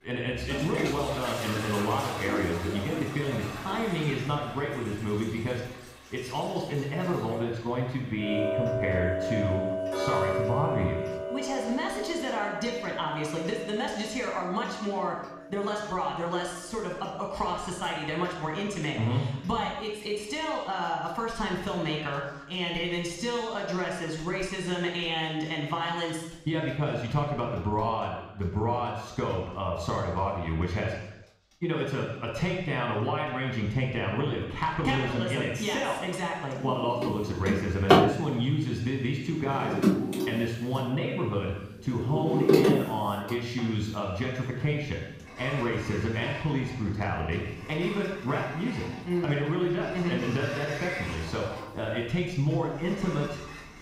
and it's it's really well done in in a lot of areas, but you get the feeling that timing is not great with this movie because it's almost inevitable that it's going to be compared to "Sorry to bother you," which has messages that are different, obviously. this The messages here are much more. They're less broad. They're less sort of a, across society. They're much more intimate. Mm-hmm. But it's it's still a, a first-time filmmaker, and it still addresses racism and, and violence. Yeah, because you talked about the broad the broad scope of Sorry to Bother You, which has, you know, it's a, a takedown, a wide-ranging takedown, really, of capitalism, capitalism in itself. Yes, exactly. While it also looks at racism. And this one uses the, these two guys and this one neighborhood to hone in on issues of gentrification. And racism, and police brutality, and even rap music. Mm. I mean, it really does, mm-hmm. and, and does that effectively. So uh, it takes more intimate